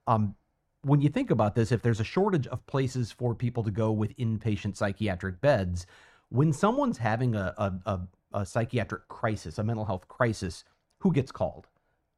um, when you think about this if there's a shortage of places for people to go with inpatient psychiatric beds when someone's having a, a, a a Psychiatric crisis, a mental health crisis, who gets called?